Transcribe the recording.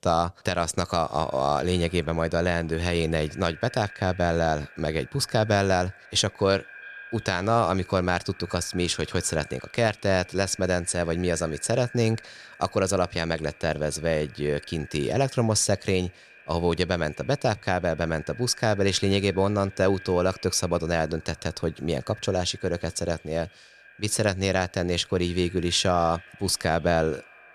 a terasznak a, a, a lényegében majd a leendő helyén egy nagy betávkábellel, meg egy puszkábellel, és akkor... Utána, amikor már tudtuk azt mi is, hogy hogy szeretnénk a kertet, lesz medence, vagy mi az, amit szeretnénk, akkor az alapján meg lett tervezve egy kinti elektromos szekrény, ahová ugye bement a betákkábel, bement a buszkábel, és lényegében onnan te utólag tök szabadon eldöntetted, hogy milyen kapcsolási köröket szeretnél, mit szeretnél rátenni, és akkor így végül is a buszkábel